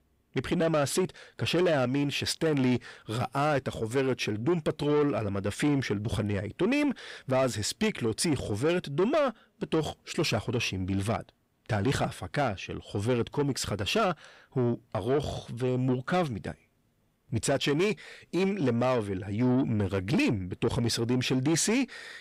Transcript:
מבחינה מעשית, קשה להאמין שסטנלי ראה את החוברת של דום פטרול על המדפים של דוכני העיתונים, ואז הספיק להוציא חוברת דומה בתוך שלושה חודשים בלבד. תהליך ההפקה של חוברת קומיקס חדשה הוא ארוך ומורכב מדי. מצד שני, אם למרוויל היו מרגלים בתוך המשרדים של DC,